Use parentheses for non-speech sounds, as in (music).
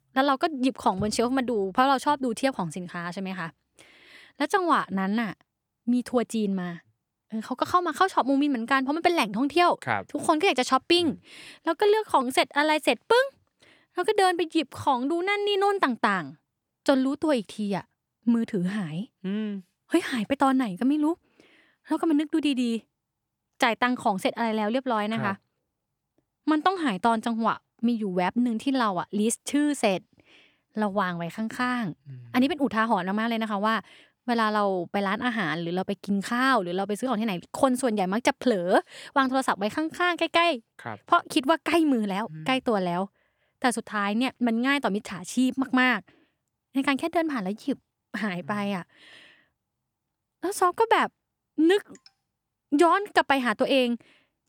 ์แล้วเราก็หยิบของบนเชลฟ์มาดูเพราะเราชอบดูเทียบของสินค้าใช่ไหมคะแล้วจังหวะนั้นน่ะมีทัวร์จีนมาเขาก็เข้ามาเข้าช็อปมูมมินเหมือนกันเพราะมันเป็นแหล่งท่องเที่ยวทุกคนก็อยากจะชอปปิง้งแล้วก็เลือกของเสร็จอะไรเสร็จปึง้งแล้วก็เดินไปหยิบของดูนั่นนี่โน่นต่างๆจนรู้ตัวอีกทีอะ่ะมือถือหายอืเฮ้ยหายไปตอนไหนก็ไม่รู้เราก็มานึกดูดีๆจ่ายตังค์ของเสร็จอะไรแล้วเรียบร้อยนะคะมันต้องหายตอนจังหวะมีอยู่เว็บหนึ่งที่เราอะลิสชื่อเสร็จเราวางไว้ข้างๆอันนี้เป็นอุทาหรณ์มากๆเลยนะคะว่าเวลาเราไปร้านอาหารหรือเราไปกินข้าวหรือเราไปซื้อของที่ไหนคนส่วนใหญ่มักจะเผลอวางโทรศัพท์ไว้ข้างๆใกล้ๆเพราะคิดว่าใกล้มือแล้วใกล้ตัวแล้วแต่สุดท้ายเนี่ยมันง่ายต่อมิจฉาชีพมากๆในการแค่เดินผ่านแล้วหยิบหายไปอ่ะแล้วซอฟก็แบบนึกย (s preachers) ้อนกลับไปหาตัวเอง